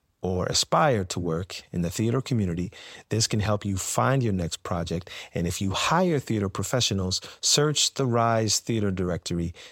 or aspire to work in the theater community, this can help you find your next project. And if you hire theater professionals, search the Rise Theater directory